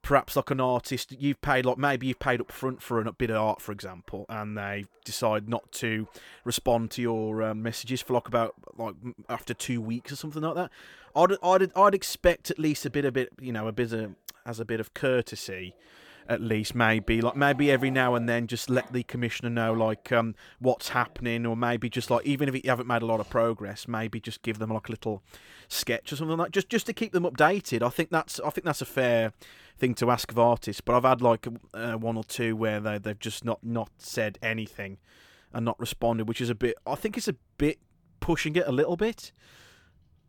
perhaps like an artist you've paid like maybe you've paid up front for an, a bit of art for example and they decide not to respond to your um, messages flock like, about like after two weeks or something like that i'd i'd, I'd expect at least a bit of bit, you know a bit of, as a bit of courtesy at least maybe like maybe every now and then just let the commissioner know like um, what's happening or maybe just like even if you haven't made a lot of progress maybe just give them like a little sketch or something like that, just just to keep them updated i think that's i think that's a fair Thing to ask of artists, but I've had like uh, one or two where they they've just not not said anything and not responded, which is a bit. I think it's a bit pushing it a little bit